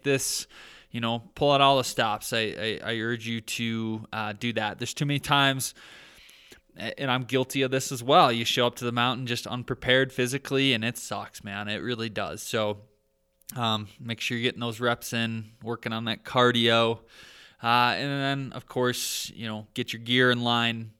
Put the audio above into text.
this. You know, pull out all the stops. I I, I urge you to uh, do that. There's too many times. And I'm guilty of this as well. You show up to the mountain just unprepared physically, and it sucks, man. It really does so um make sure you're getting those reps in, working on that cardio uh and then of course, you know get your gear in line,